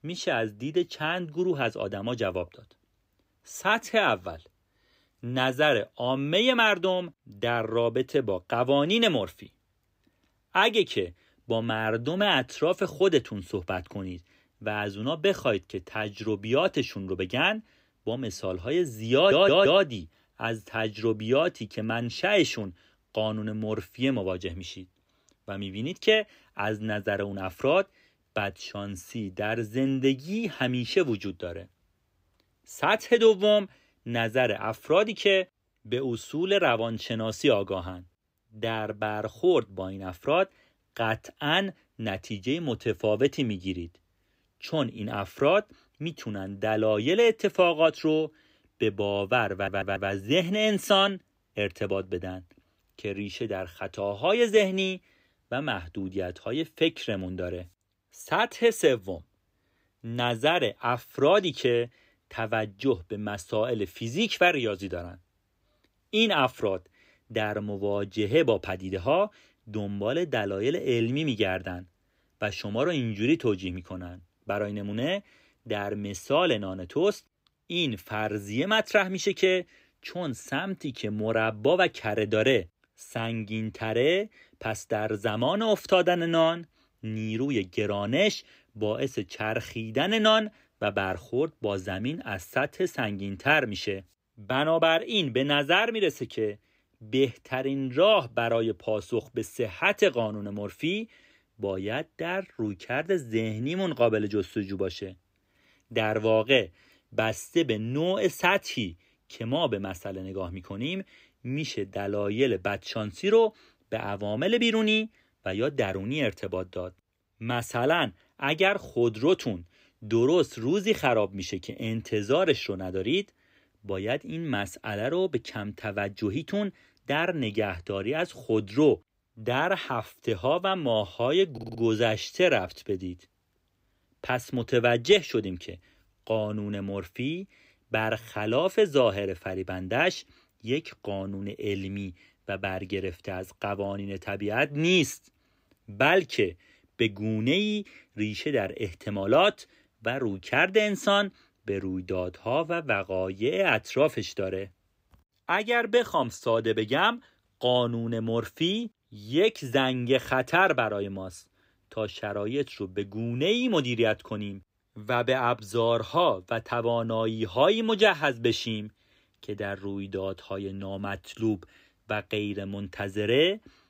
میشه از دید چند گروه از آدما جواب داد. سطح اول نظر عامه مردم در رابطه با قوانین مرفی اگه که با مردم اطراف خودتون صحبت کنید و از اونا بخواید که تجربیاتشون رو بگن با مثالهای زیادی از تجربیاتی که منشأشون قانون مورفیه مواجه میشید و میبینید که از نظر اون افراد بدشانسی در زندگی همیشه وجود داره سطح دوم نظر افرادی که به اصول روانشناسی آگاهند در برخورد با این افراد قطعا نتیجه متفاوتی میگیرید چون این افراد میتونن دلایل اتفاقات رو به باور و ذهن انسان ارتباط بدن که ریشه در خطاهای ذهنی و محدودیتهای فکرمون داره سطح سوم نظر افرادی که توجه به مسائل فیزیک و ریاضی دارند، این افراد در مواجهه با پدیده ها دنبال دلایل علمی می و شما را اینجوری توجیه می کنن. برای نمونه در مثال نان این فرضیه مطرح میشه که چون سمتی که مربا و کره داره سنگینتره پس در زمان افتادن نان، نیروی گرانش باعث چرخیدن نان و برخورد با زمین از سطح سنگینتر میشه. بنابراین به نظر میرسه که بهترین راه برای پاسخ به صحت قانون مرفی باید در رویکرد ذهنیمون قابل جستجو باشه. در واقع، بسته به نوع سطحی که ما به مسئله نگاه میکنیم میشه دلایل بدشانسی رو به عوامل بیرونی و یا درونی ارتباط داد مثلا اگر خودروتون درست روزی خراب میشه که انتظارش رو ندارید باید این مسئله رو به کم توجهیتون در نگهداری از خودرو در هفته ها و ماه گذشته رفت بدید پس متوجه شدیم که قانون مورفی برخلاف ظاهر فریبندش یک قانون علمی و برگرفته از قوانین طبیعت نیست بلکه به گونه ای ریشه در احتمالات و رویکرد انسان به رویدادها و وقایع اطرافش داره اگر بخوام ساده بگم قانون مرفی یک زنگ خطر برای ماست تا شرایط رو به گونه ای مدیریت کنیم و به ابزارها و توانایی مجهز بشیم که در رویدادهای نامطلوب و غیر منتظره